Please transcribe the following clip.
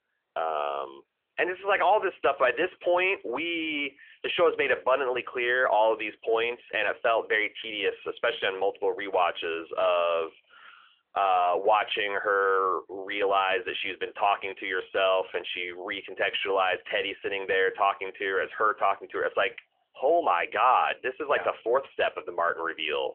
Um. And this is like all this stuff. By this point, we the show has made abundantly clear all of these points. And it felt very tedious, especially on multiple rewatches of uh, watching her realize that she's been talking to yourself. And she recontextualized Teddy sitting there talking to her as her talking to her. It's like, oh, my God, this is yeah. like the fourth step of the Martin reveal